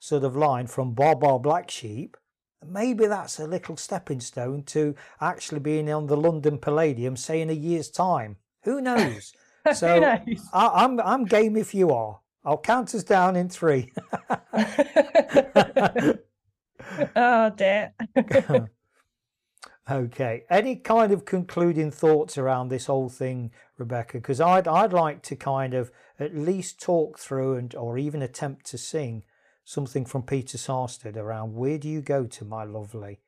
sort of line from bob Our black sheep maybe that's a little stepping stone to actually being on the london palladium say in a year's time who knows so nice. I, i'm i'm game if you are i'll count us down in 3 oh dear okay any kind of concluding thoughts around this whole thing rebecca cuz i'd i'd like to kind of at least talk through and or even attempt to sing Something from Peter Sarsted around where do you go to, my lovely?